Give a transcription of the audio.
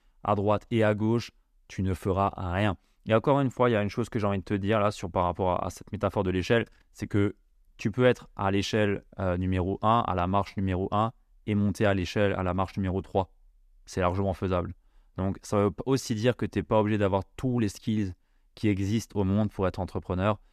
à droite et à gauche, tu ne feras rien. Et encore une fois, il y a une chose que j'ai envie de te dire là, sur par rapport à cette métaphore de l'échelle, c'est que... Tu peux être à l'échelle euh, numéro 1, à la marche numéro 1 et monter à l'échelle à la marche numéro 3. C'est largement faisable. Donc, ça veut aussi dire que tu n'es pas obligé d'avoir tous les skills qui existent au monde pour être entrepreneur.